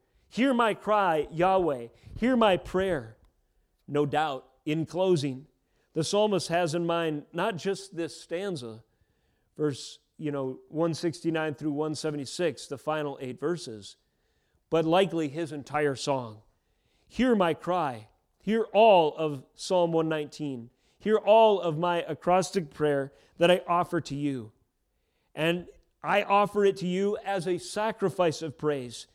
Hear my cry, Yahweh. Hear my prayer. No doubt, in closing, the psalmist has in mind not just this stanza verse you know, 169 through 176 the final eight verses but likely his entire song hear my cry hear all of psalm 119 hear all of my acrostic prayer that i offer to you and i offer it to you as a sacrifice of praise